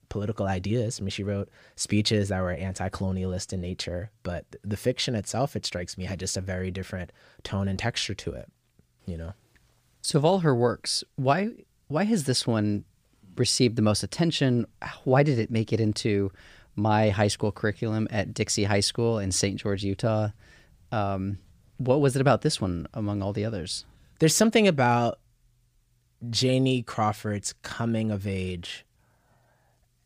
political ideas. I mean, she wrote speeches that were anti colonialist in nature, but the fiction itself, it strikes me, had just a very different tone and texture to it, you know? So, of all her works, why, why has this one received the most attention? Why did it make it into my high school curriculum at Dixie High School in St. George, Utah? Um, what was it about this one among all the others? There's something about Janie Crawford's coming of age